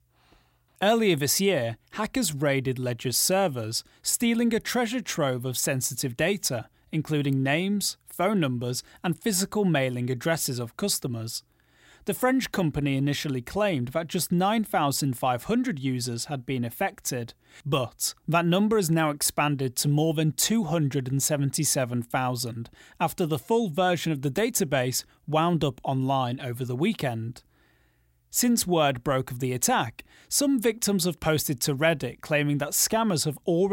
Earlier this year, hackers raided Ledger's servers, stealing a treasure trove of sensitive data, including names, phone numbers, and physical mailing addresses of customers. The French company initially claimed that just 9,500 users had been affected, but that number has now expanded to more than 277,000 after the full version of the database wound up online over the weekend. Since word broke of the attack, some victims have posted to Reddit claiming that scammers have